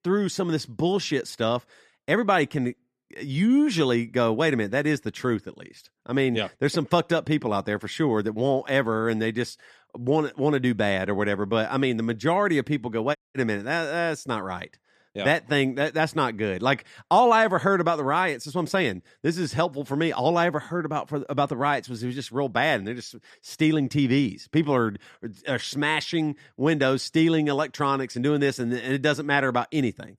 through some of this bullshit stuff, everybody can. Usually go wait a minute that is the truth at least I mean yeah. there's some fucked up people out there for sure that won't ever and they just want want to do bad or whatever but I mean the majority of people go wait a minute that, that's not right yeah. that thing that, that's not good like all I ever heard about the riots this is what I'm saying this is helpful for me all I ever heard about for about the riots was it was just real bad and they're just stealing TVs people are are smashing windows stealing electronics and doing this and, and it doesn't matter about anything